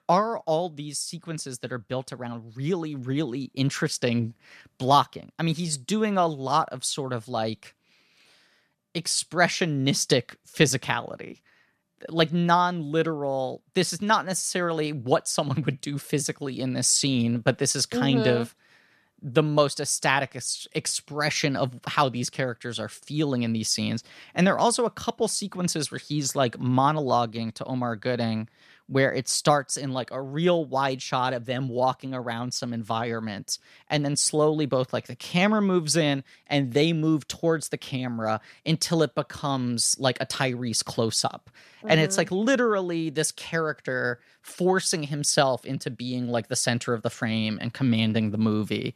are all these sequences that are built around really, really interesting blocking. I mean, he's doing a lot of sort of like expressionistic physicality, like non literal. This is not necessarily what someone would do physically in this scene, but this is kind mm-hmm. of. The most ecstatic expression of how these characters are feeling in these scenes. And there are also a couple sequences where he's like monologuing to Omar Gooding where it starts in like a real wide shot of them walking around some environment and then slowly both like the camera moves in and they move towards the camera until it becomes like a tyrese close up mm-hmm. and it's like literally this character forcing himself into being like the center of the frame and commanding the movie